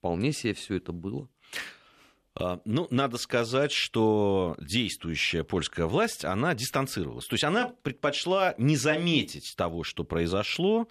себе все это было. Ну, надо сказать, что действующая польская власть, она дистанцировалась. То есть она предпочла не заметить того, что произошло,